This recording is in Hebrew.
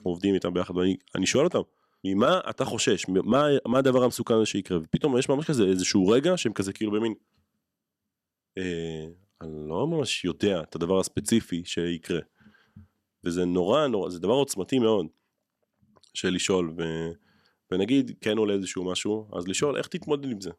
עובדים איתם ביחד, ואני שואל אותם, ממה אתה חושש? מה, מה הדבר המסוכן הזה שיקרה? ופתאום יש ממש כזה איזשהו רגע שהם כזה כאילו במין, אה, אני לא ממש יודע את הדבר הספציפי שיקרה. וזה נורא נורא, זה דבר עוצמתי מאוד, של לשאול, ונגיד כן עולה איזשהו משהו, אז לשאול איך תתמודד עם זה?